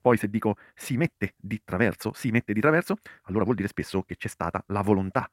poi se dico si mette di traverso si mette di traverso allora vuol dire spesso che c'è stata la volontà